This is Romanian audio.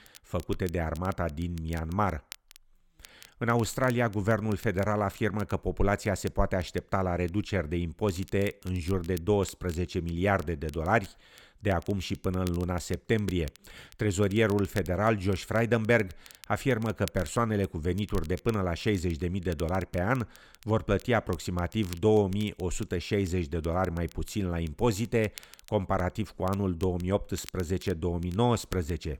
făcute de armata din Myanmar. În Australia, guvernul federal afirmă că populația se poate aștepta la reduceri de impozite în jur de 12 miliarde de dolari de acum și până în luna septembrie. Trezorierul federal Josh Freidenberg afirmă că persoanele cu venituri de până la 60.000 de dolari pe an vor plăti aproximativ 2.160 de dolari mai puțin la impozite, comparativ cu anul